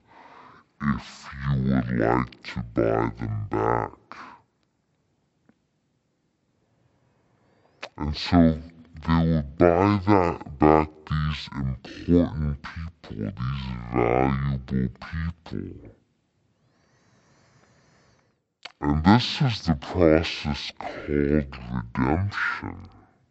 if you would like to buy them back. And so they would buy that back these important people, these valuable people. And this is the process called redemption